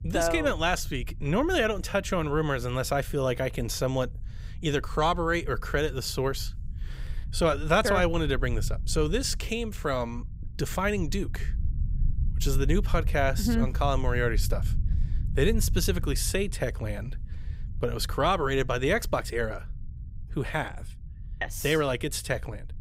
This so- came out last week. Normally, I don't touch on rumors unless I feel like I can somewhat either corroborate or credit the source. So that's sure. why I wanted to bring this up. So, this came from Defining Duke, which is the new podcast mm-hmm. on Colin Moriarty stuff. They didn't specifically say Techland. But it was corroborated by the Xbox era, who have. Yes. They were like, it's Techland.